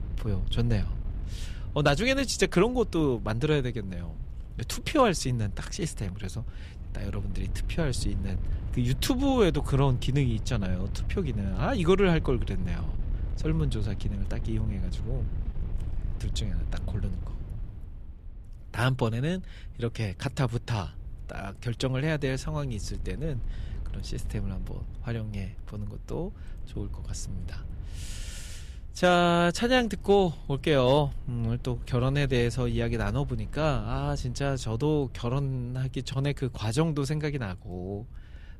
보여줬네요. 어 나중에는 진짜 그런 것도 만들어야 되겠네요. 투표할 수 있는 딱 시스템 그래서 딱 여러분들이 투표할 수 있는 그 유튜브에도 그런 기능이 있잖아요. 투표 기능 아 이거를 할걸 그랬네요. 설문조사 기능을 딱 이용해 가지고 둘 중에 하나 딱 고르는 거. 다음번에는 이렇게 가타 부타 딱 결정을 해야 될 상황이 있을 때는 그런 시스템을 한번 활용해 보는 것도 좋을 것 같습니다. 자 찬양 듣고 올게요. 오늘 음, 또 결혼에 대해서 이야기 나눠 보니까 아 진짜 저도 결혼하기 전에 그 과정도 생각이 나고